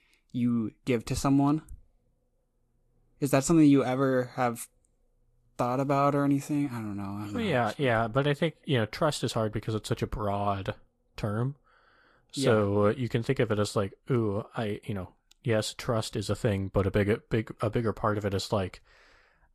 you give to someone? Is that something you ever have thought about or anything? I don't know. know Yeah. Yeah. But I think, you know, trust is hard because it's such a broad term. So uh, you can think of it as like, ooh, I, you know, Yes, trust is a thing, but a big, a big a bigger part of it is like